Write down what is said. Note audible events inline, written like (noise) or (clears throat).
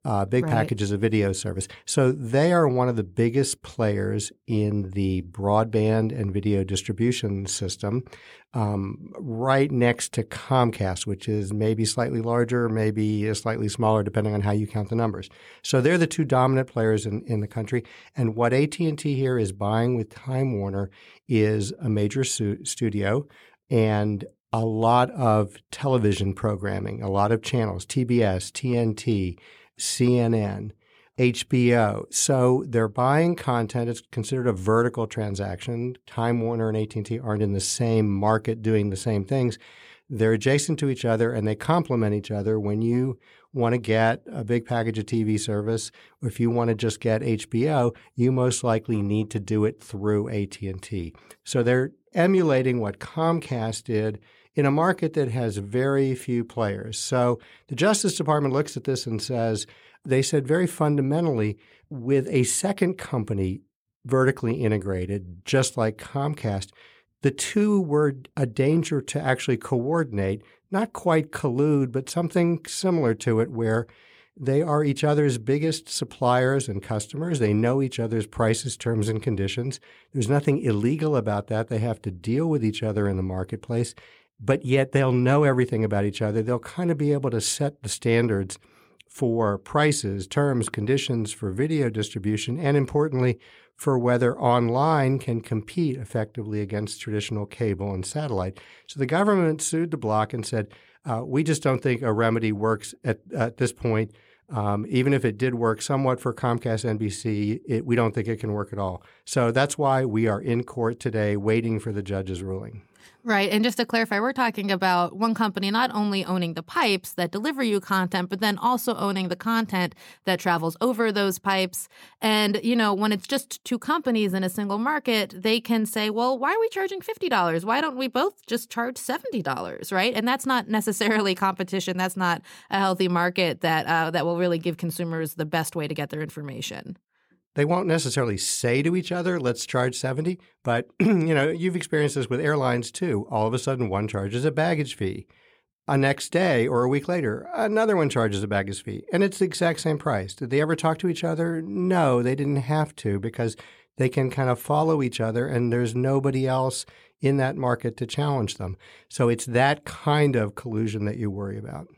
uh, big packages right. of video service. so they are one of the biggest players in the broadband and video distribution system um, right next to comcast, which is maybe slightly larger, maybe uh, slightly smaller depending on how you count the numbers. so they're the two dominant players in, in the country. and what at&t here is buying with time warner is a major su- studio and a lot of television programming, a lot of channels, tbs, tnt, CNN, HBO. So they're buying content it's considered a vertical transaction. Time Warner and AT&T aren't in the same market doing the same things. They're adjacent to each other and they complement each other when you want to get a big package of TV service. Or if you want to just get HBO, you most likely need to do it through AT&T. So they're emulating what Comcast did in a market that has very few players. So the Justice Department looks at this and says they said, very fundamentally, with a second company vertically integrated, just like Comcast, the two were a danger to actually coordinate, not quite collude, but something similar to it, where they are each other's biggest suppliers and customers. They know each other's prices, terms, and conditions. There's nothing illegal about that. They have to deal with each other in the marketplace. But yet they'll know everything about each other. They'll kind of be able to set the standards for prices, terms, conditions for video distribution, and importantly, for whether online can compete effectively against traditional cable and satellite. So the government sued the block and said, uh, we just don't think a remedy works at, at this point. Um, even if it did work somewhat for Comcast NBC, it, we don't think it can work at all. So that's why we are in court today waiting for the judge's ruling. Right. And just to clarify, we're talking about one company not only owning the pipes that deliver you content, but then also owning the content that travels over those pipes. And, you know, when it's just two companies in a single market, they can say, "Well, why are we charging fifty dollars? Why don't we both just charge seventy dollars?" right? And that's not necessarily competition. That's not a healthy market that uh, that will really give consumers the best way to get their information. They won't necessarily say to each other let's charge 70, but (clears throat) you know, you've experienced this with airlines too. All of a sudden one charges a baggage fee. A next day or a week later, another one charges a baggage fee, and it's the exact same price. Did they ever talk to each other? No, they didn't have to because they can kind of follow each other and there's nobody else in that market to challenge them. So it's that kind of collusion that you worry about.